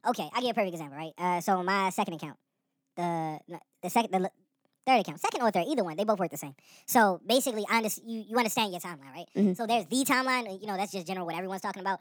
Okay, I give a perfect example, right? Uh so my second account, the no, the second the third account, second or third, either one, they both work the same. So basically I under, you you understand your timeline, right? Mm-hmm. So there's the timeline, you know, that's just general what everyone's talking about,